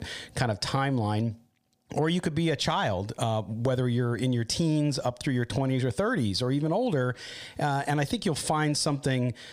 kind of timeline or you could be a child uh, whether you're in your teens up through your 20s or 30s or even older uh, and i think you'll find something